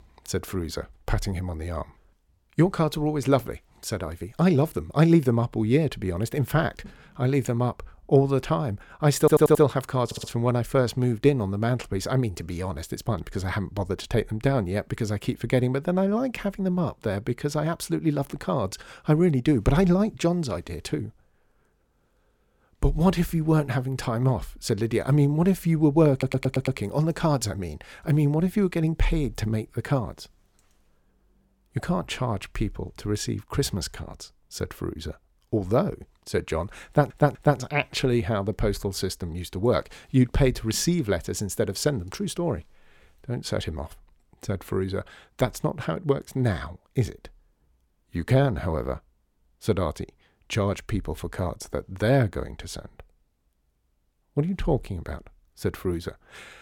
said Ferruza, patting him on the arm. Your cards are always lovely, said Ivy. I love them. I leave them up all year to be honest. In fact, I leave them up all the time. I still have cards from when I first moved in on the mantelpiece. I mean to be honest, it's fun because I haven't bothered to take them down yet because I keep forgetting, but then I like having them up there because I absolutely love the cards. I really do. But I like John's idea too. But what if you weren't having time off? said Lydia. I mean what if you were working on the cards I mean. I mean what if you were getting paid to make the cards? You can't charge people to receive Christmas cards, said Ferruza. Although, said John, that's actually how the postal system used to work. You'd pay to receive letters instead of send them. True story. Don't set him off, said Ferruza. That's not how it works now, is it? You can, however, said Artie, charge people for cards that they're going to send. What are you talking about, said Ferruza.